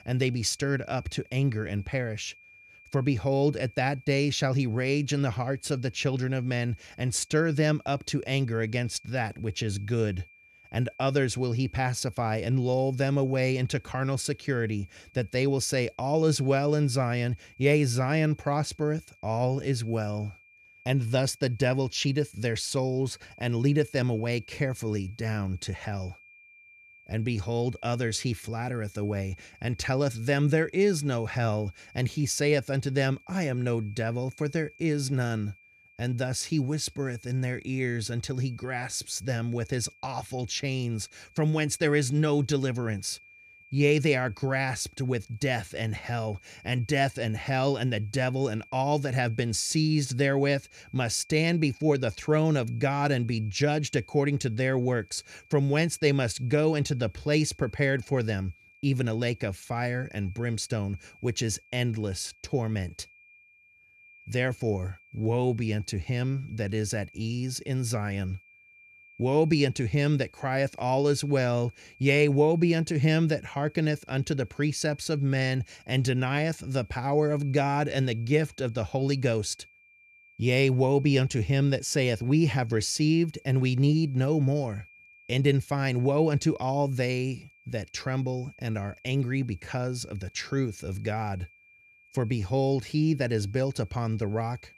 and they be stirred up to anger and perish. For behold, at that day shall he rage in the hearts of the children of men, and stir them up to anger against that which is good. And others will he pacify, and lull them away into carnal security, that they will say, All is well in Zion, yea, Zion prospereth, all is well. And thus the devil cheateth their souls, and leadeth them away carefully down to hell. And behold, others he flattereth away, and telleth them there is no hell. And he saith unto them, I am no devil, for there is none. And thus he whispereth in their ears, until he grasps them with his awful chains, from whence there is no deliverance. Yea, they are grasped with death and hell, and death and hell and the devil and all that have been seized therewith must stand before the throne of God and be judged according to their works, from whence they must go into the place prepared for them, even a lake of fire and brimstone, which is endless torment. Therefore, woe be unto him that is at ease in Zion. Woe be unto him that crieth, All is well. Yea, woe be unto him that hearkeneth unto the precepts of men, and denieth the power of God and the gift of the Holy Ghost. Yea, woe be unto him that saith, We have received, and we need no more. And in fine, woe unto all they that tremble and are angry because of the truth of God. For behold, he that is built upon the rock